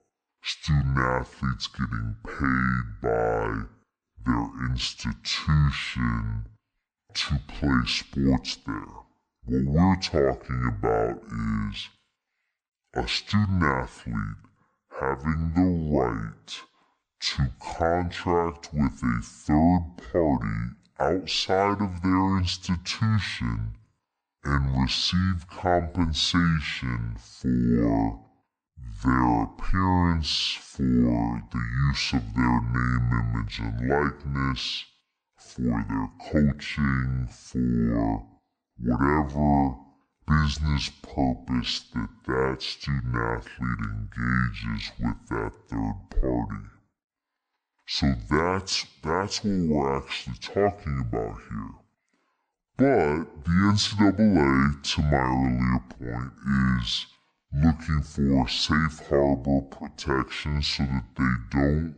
student athletes getting paid by their institution to play sports there. What we're talking about is. A student athlete having the right to contract with a third party outside of their institution and receive compensation for their appearance, for the use of their name, image, and likeness, for their coaching, for whatever business purpose that that student athlete engages with that third party. So that's that's what we're actually talking about here. But the NCAA, to my earlier point, is. Looking for safe harbor protection so that they don't